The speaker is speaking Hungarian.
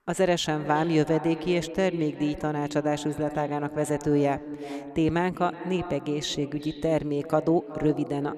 az Eresen Vám jövedéki és termékdíj tanácsadás üzletágának vezetője. Témánk a népegészségügyi termékadó, röviden a